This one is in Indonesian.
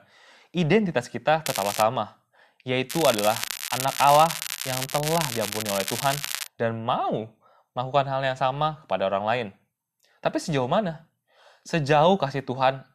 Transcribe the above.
identitas kita tetaplah sama, yaitu adalah anak Allah yang telah diampuni oleh Tuhan dan mau melakukan hal yang sama kepada orang lain. Tapi sejauh mana? Sejauh kasih Tuhan